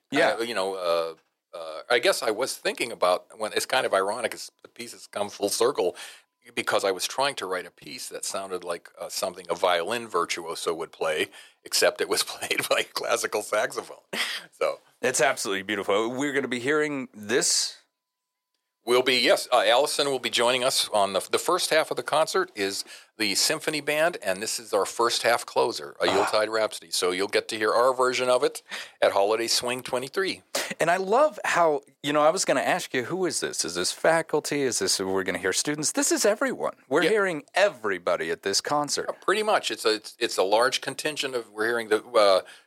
Yeah. I, you know, uh, uh, I guess I was thinking about when it's kind of ironic as the pieces come full circle. Because I was trying to write a piece that sounded like uh, something a violin virtuoso would play, except it was played by classical saxophone. So it's absolutely beautiful. We're going to be hearing this we will be yes uh, Allison will be joining us on the, the first half of the concert is the symphony band and this is our first half closer a yuletide ah. rhapsody so you'll get to hear our version of it at holiday swing 23 and i love how you know i was going to ask you who is this is this faculty is this we're going to hear students this is everyone we're yeah. hearing everybody at this concert yeah, pretty much it's a it's, it's a large contingent of we're hearing the